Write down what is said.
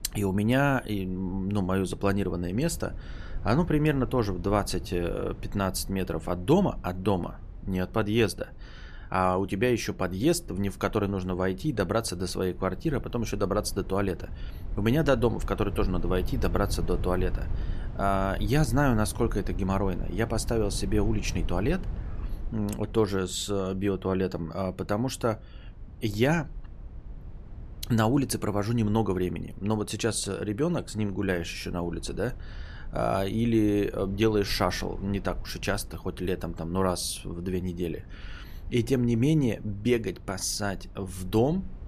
И у меня, и, ну, мое запланированное место, оно примерно тоже в 20-15 метров от дома, от дома, не от подъезда. А у тебя еще подъезд, в который нужно войти, добраться до своей квартиры, а потом еще добраться до туалета. У меня до да, дома, в который тоже надо войти, добраться до туалета. Я знаю, насколько это геморройно. Я поставил себе уличный туалет, тоже с биотуалетом, потому что я на улице провожу немного времени. Но вот сейчас ребенок, с ним гуляешь еще на улице, да, или делаешь шашел не так уж и часто, хоть летом там, но ну, раз в две недели. И тем не менее бегать пасать в дом,